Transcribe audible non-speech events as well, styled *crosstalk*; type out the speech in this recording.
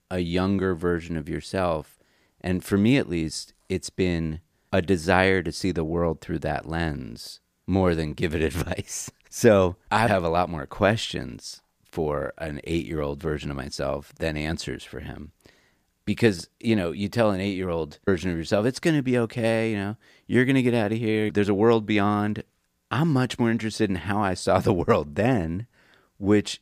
a younger version of yourself and for me at least it's been a desire to see the world through that lens more than give it advice. *laughs* so I have a lot more questions for an eight year old version of myself than answers for him. Because, you know, you tell an eight year old version of yourself, it's going to be okay. You know, you're going to get out of here. There's a world beyond. I'm much more interested in how I saw the world then, which